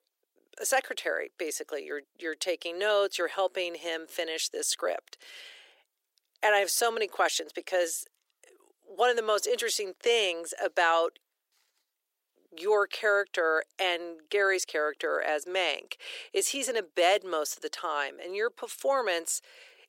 A secretary basically you're you're taking notes, you're helping him finish this script And I have so many questions because one of the most interesting things about your character and Gary's character as Mank is he's in a bed most of the time and your performance